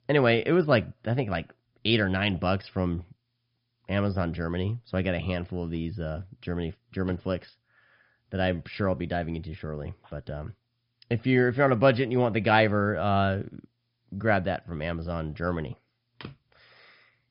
anyway, it was like, I think like eight or nine bucks from Amazon Germany. So I got a handful of these, uh, Germany, German flicks that I'm sure I'll be diving into shortly. But, um, if you're, if you're on a budget and you want the Guyver, uh, grab that from Amazon Germany.